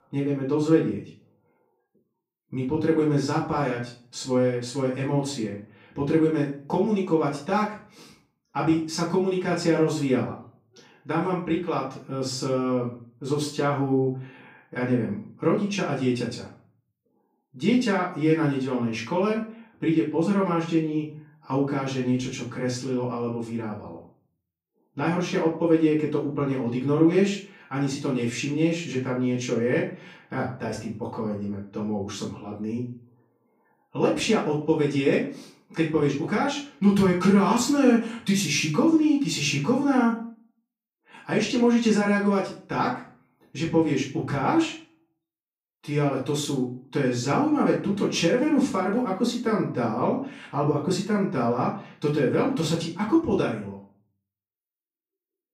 nevieme dozvedieť. My potrebujeme zapájať svoje, svoje emócie. Potrebujeme komunikovať tak, aby sa komunikácia rozvíjala. Dám vám príklad z, zo vzťahu... Ja neviem, rodiča a dieťaťa. Dieťa je na nedelnej škole, príde po zhromáždení a ukáže niečo, čo kreslilo alebo vyrábalo. Najhoršia odpovede je, keď to úplne odignoruješ, ani si to nevšimneš, že tam niečo je. Ja, daj s tým pokoj, ideme domov, už som hladný. Lepšia odpoveď je, keď povieš, ukáž, no to je krásne, ty si šikovný, ty si šikovná. A ešte môžete zareagovať tak, že povieš, ukáž? Ty, ale to sú, to je zaujímavé, túto červenú farbu, ako si tam dal, alebo ako si tam dala, toto je veľmi, to sa ti ako podarilo?